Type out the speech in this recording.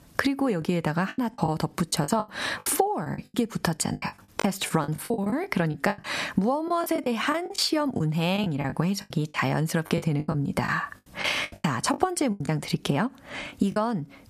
그리고 여기에다가 하나 더 덧붙여서 for, 이게 붙었잖아요. 테스트 런 4, 그러니까 무엇무엇에 대한 시험 운행이라고 해석이 자연스럽게 되는 겁니다. 자, 첫 번째 문장 드릴게요. 이건